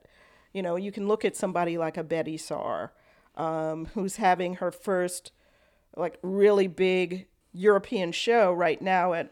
you know you can look at somebody like a betty saar um, who's having her first like really big european show right now at